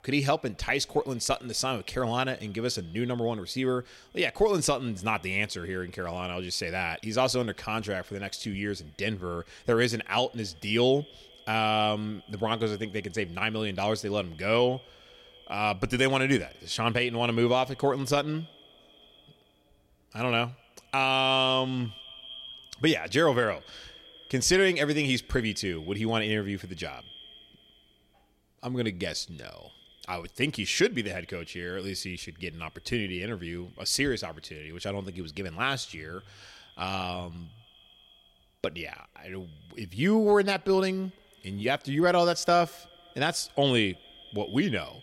Could he help entice Cortland Sutton to sign with Carolina and give us a new number one receiver? Well, yeah, Cortland Sutton's not the answer here in Carolina. I'll just say that. He's also under contract for the next two years in Denver. There is an out in his deal. Um The Broncos, I think they can save $9 million. They let him go. Uh, but do they want to do that? Does Sean Payton want to move off at Cortland Sutton? I don't know. Um But yeah, Gerald Vero, considering everything he's privy to, would he want to interview for the job? I'm going to guess no. I would think he should be the head coach here. At least he should get an opportunity to interview, a serious opportunity, which I don't think he was given last year. Um, but yeah, I, if you were in that building, and you after you read all that stuff, and that's only what we know.